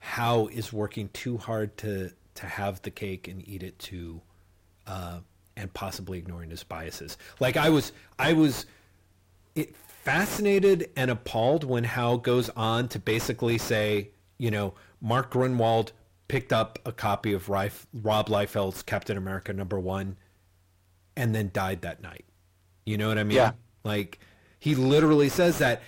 How is working too hard to to have the cake and eat it too, uh, and possibly ignoring his biases. Like I was, I was fascinated and appalled when How goes on to basically say, you know, Mark Grunwald picked up a copy of Rife, Rob Liefeld's Captain America number one, and then died that night. You know what I mean? Yeah. Like, he literally says that,